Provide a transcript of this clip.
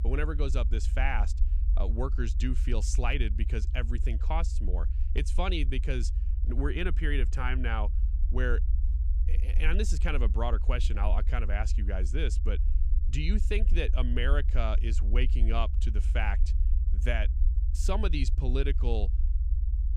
But whenever it goes up this fast, uh, workers do feel slighted because everything costs more. It's funny because we're in a period of time now where, and this is kind of a broader question, I'll, I'll kind of ask you guys this, but. Do you think that America is waking up to the fact that some of these political,